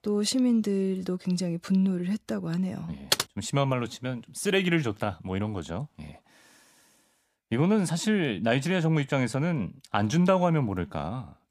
시민들도 굉장히 분노를 했다고 하네요. 네. 좀 심한 말로 치면 좀 쓰레기를 줬다 뭐 이런 거죠. 네. 이거는 사실 나이지리아 정부 입장에서는 안 준다고 하면 모를까